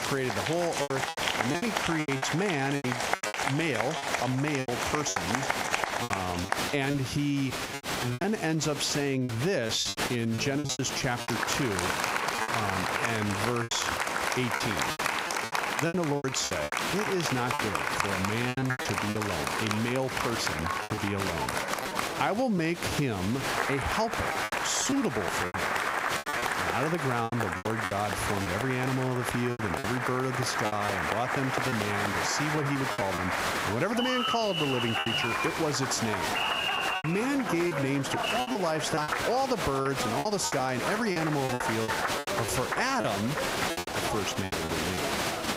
created the whole earth and then he creates man and he male a male person um, and he then ends up saying this in Genesis chapter 2 um, and verse 18. Then the Lord said, It is not good for a man to be alone, a male person to be alone. I will make him a helper suitable for him. And out of the ground, the Lord God formed every animal of the field and every bird of the sky and brought them to the man to see what he would call them. And whatever the man called the living creature, it was its name. The man gave names to all the livestock, all the birds, and all the sky, and every animal of the field. But for Adam, the first man ever made,